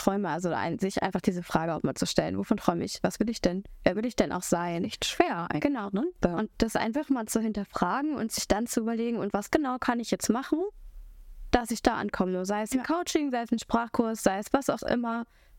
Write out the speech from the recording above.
Also ein, sich einfach diese Frage auch mal zu stellen, wovon träume ich? Was will ich denn? Wer will ich denn auch sein? Nicht schwer. Eigentlich. Genau, ne? Und das einfach mal zu hinterfragen und sich dann zu überlegen, und was genau kann ich jetzt machen? dass ich da ankomme, Nur sei es im Coaching, sei es im Sprachkurs, sei es was auch immer,